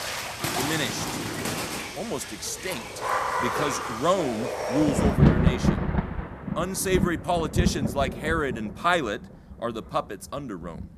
Diminished, almost extinct, because Rome rules over your nation. Unsavory politicians like Herod and Pilate are the puppets under Rome,